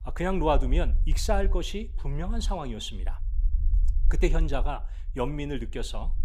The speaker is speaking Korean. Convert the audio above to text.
그냥 놓아두면 익사할 것이 분명한 상황이었습니다. 그때 현자가 연민을 느껴서